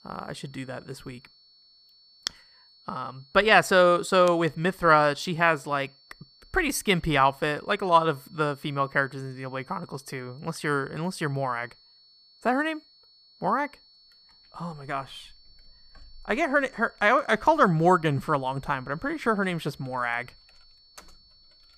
Uh, I should do that this week. Um, but yeah, so so with Mithra, she has like a pretty skimpy outfit, like a lot of the female characters in the Double Chronicles too, unless you're unless you're Morag. Is that her name? Morag? Oh my gosh. I get her her I, I called her Morgan for a long time but I'm pretty sure her name's just Morag